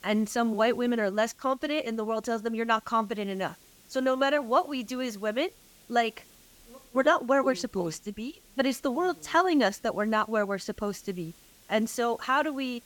And some white women are less confident and the world tells them you're not confident enough. So no matter what we do as women, like we're not where we're supposed to be, but it's the world telling us that we're not where we're supposed to be. And so how do we?